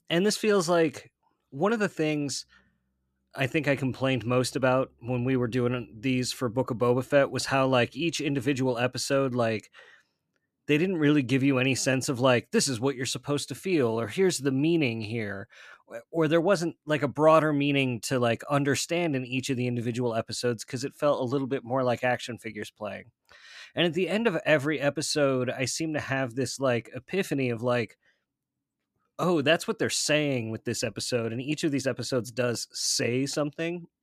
and this feels like one of the things I think I complained most about when we were doing these for Book of Boba Fett was how, like, each individual episode, like, they didn't really give you any sense of like this is what you're supposed to feel, or here's the meaning here, or there wasn't like a broader meaning to like understand in each of the individual episodes because it felt a little bit more like action figures playing and at the end of every episode i seem to have this like epiphany of like oh that's what they're saying with this episode and each of these episodes does say something